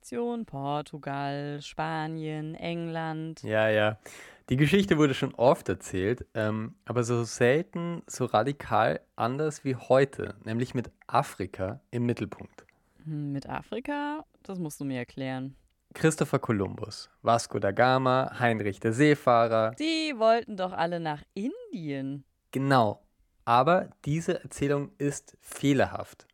Portugal, Spanien, England. Ja ja. Die Geschichte wurde schon oft erzählt, ähm, aber so selten so radikal anders wie heute, nämlich mit Afrika im Mittelpunkt. Mit Afrika, das musst du mir erklären. Christopher Columbus, Vasco da Gama, Heinrich der Seefahrer. Die wollten doch alle nach Indien. Genau, aber diese Erzählung ist fehlerhaft.